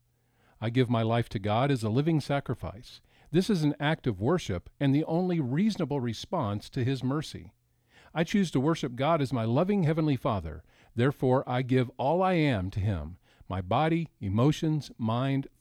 I give my life to God as a living sacrifice. This is an act of worship and the only reasonable response to His mercy. I choose to worship God as my loving Heavenly Father. Therefore, I give all I am to Him. My body, emotions, mind,